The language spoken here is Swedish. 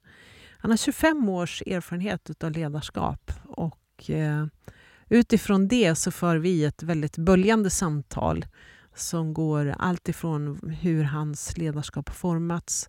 Han har 25 års erfarenhet av ledarskap och eh, utifrån det så för vi ett väldigt böljande samtal som går allt ifrån hur hans ledarskap formats